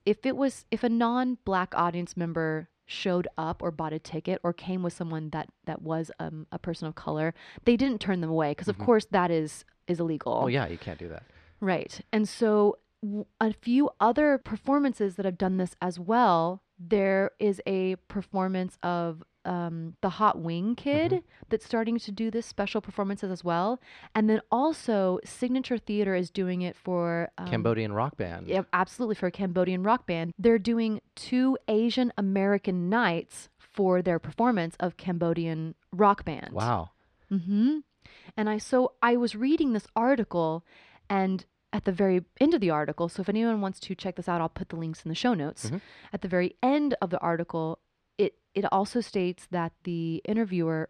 if it was if a non-black audience member showed up or bought a ticket or came with someone that that was um, a person of color they didn't turn them away because of mm-hmm. course that is is illegal oh well, yeah you can't do that right and so w- a few other performances that have done this as well there is a performance of um, the hot wing kid mm-hmm. that's starting to do this special performances as well, and then also Signature Theater is doing it for um, Cambodian rock band. Yep, yeah, absolutely for a Cambodian rock band. They're doing two Asian American nights for their performance of Cambodian rock bands. Wow. hmm And I so I was reading this article, and at the very end of the article. So if anyone wants to check this out, I'll put the links in the show notes mm-hmm. at the very end of the article. It, it also states that the interviewer